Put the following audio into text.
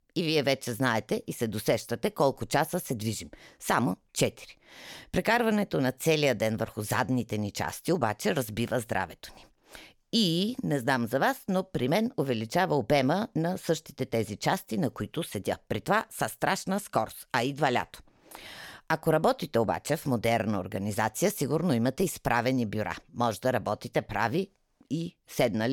и вие вече знаете и се досещате колко часа се движим само 4. Прекарването на целия ден върху задните ни части, обаче, разбива здравето ни. И, не знам за вас, но при мен увеличава обема на същите тези части, на които седя. При това със страшна скорост, а идва лято. Ако работите обаче в модерна организация, сигурно имате изправени бюра. Може да работите прави и